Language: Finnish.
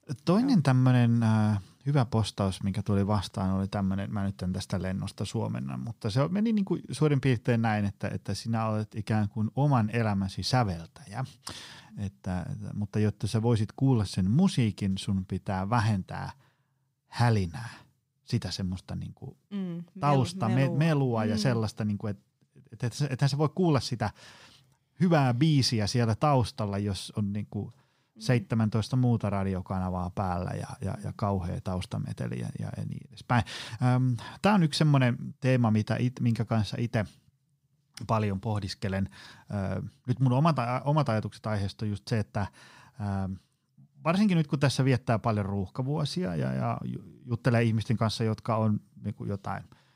Toinen tämmöinen äh, hyvä postaus, mikä tuli vastaan, oli tämmöinen, mä nyt tästä lennosta Suomenna, mutta se meni niinku suurin piirtein näin, että, että sinä olet ikään kuin oman elämäsi säveltäjä. Että, mutta jotta sä voisit kuulla sen musiikin, sun pitää vähentää hälinää. Sitä semmoista niinku mm, mel- taustamelua melua ja mm. sellaista, niinku, että Ettähän et, et, et se voi kuulla sitä hyvää biisiä siellä taustalla, jos on niin kuin 17 muuta radiokanavaa päällä ja, ja, ja kauhea taustameteli ja, ja niin edespäin. Tämä on yksi semmoinen teema, mitä it, minkä kanssa itse paljon pohdiskelen. Öö, nyt mun oma ta, omat ajatukset aiheesta on just se, että öö, varsinkin nyt kun tässä viettää paljon ruuhkavuosia ja, ja juttelee ihmisten kanssa, jotka on niinku jotain...